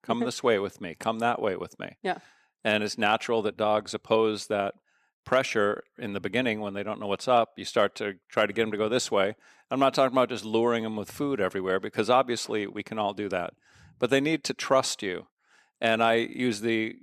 Come okay. this way with me. Come that way with me. Yeah. And it's natural that dogs oppose that pressure in the beginning when they don't know what's up you start to try to get them to go this way i'm not talking about just luring them with food everywhere because obviously we can all do that but they need to trust you and i use the